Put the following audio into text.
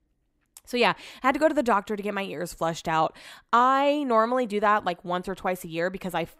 So, yeah, I had to go to the doctor to get my ears flushed out. I normally do that like once or twice a year because I